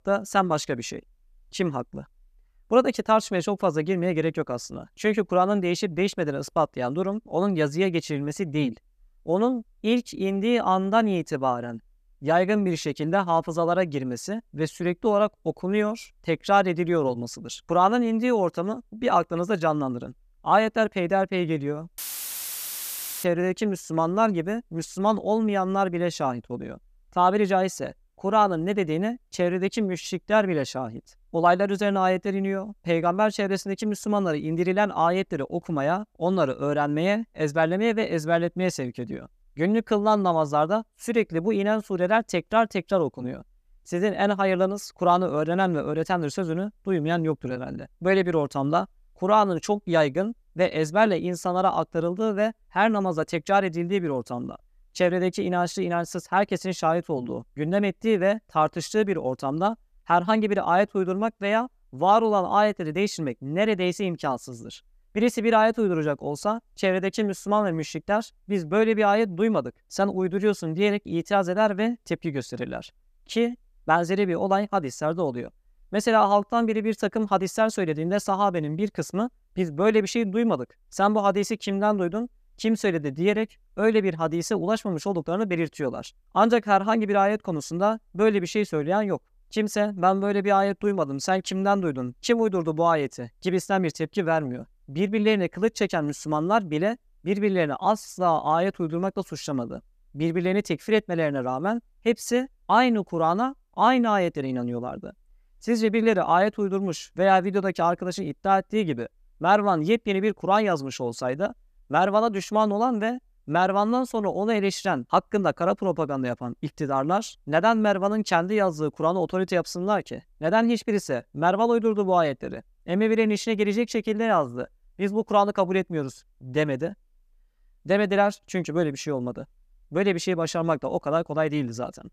sen başka bir şey. Kim haklı? Buradaki tartışmaya çok fazla girmeye gerek yok aslında. Çünkü Kur'an'ın değişip değişmeden ispatlayan durum onun yazıya geçirilmesi değil. Onun ilk indiği andan itibaren yaygın bir şekilde hafızalara girmesi ve sürekli olarak okunuyor, tekrar ediliyor olmasıdır. Kur'an'ın indiği ortamı bir aklınıza canlandırın. Ayetler peyderpey geliyor, çevredeki Müslümanlar gibi Müslüman olmayanlar bile şahit oluyor. Tabiri caizse, Kur'an'ın ne dediğini çevredeki müşrikler bile şahit. Olaylar üzerine ayetler iniyor. Peygamber çevresindeki Müslümanları indirilen ayetleri okumaya, onları öğrenmeye, ezberlemeye ve ezberletmeye sevk ediyor. Günlük kılınan namazlarda sürekli bu inen sureler tekrar tekrar okunuyor. Sizin en hayırlınız Kur'an'ı öğrenen ve öğretendir sözünü duymayan yoktur herhalde. Böyle bir ortamda Kur'an'ın çok yaygın ve ezberle insanlara aktarıldığı ve her namaza tekrar edildiği bir ortamda. Çevredeki inançlı, inançsız herkesin şahit olduğu, gündem ettiği ve tartıştığı bir ortamda herhangi bir ayet uydurmak veya var olan ayetleri değiştirmek neredeyse imkansızdır. Birisi bir ayet uyduracak olsa, çevredeki Müslüman ve müşrikler "Biz böyle bir ayet duymadık. Sen uyduruyorsun." diyerek itiraz eder ve tepki gösterirler ki benzeri bir olay hadislerde oluyor. Mesela halktan biri bir takım hadisler söylediğinde sahabenin bir kısmı "Biz böyle bir şey duymadık. Sen bu hadisi kimden duydun?" kim söyledi diyerek öyle bir hadise ulaşmamış olduklarını belirtiyorlar. Ancak herhangi bir ayet konusunda böyle bir şey söyleyen yok. Kimse ben böyle bir ayet duymadım sen kimden duydun kim uydurdu bu ayeti gibisinden bir tepki vermiyor. Birbirlerine kılıç çeken Müslümanlar bile birbirlerini asla ayet uydurmakla suçlamadı. Birbirlerini tekfir etmelerine rağmen hepsi aynı Kur'an'a aynı ayetlere inanıyorlardı. Sizce birileri ayet uydurmuş veya videodaki arkadaşın iddia ettiği gibi Mervan yepyeni bir Kur'an yazmış olsaydı Mervan'a düşman olan ve Mervan'dan sonra onu eleştiren, hakkında kara propaganda yapan iktidarlar neden Mervan'ın kendi yazdığı Kur'an'ı otorite yapsınlar ki? Neden hiçbirisi Mervan uydurdu bu ayetleri? Emevilerin işine gelecek şekilde yazdı. Biz bu Kur'an'ı kabul etmiyoruz demedi. Demediler çünkü böyle bir şey olmadı. Böyle bir şey başarmak da o kadar kolay değildi zaten.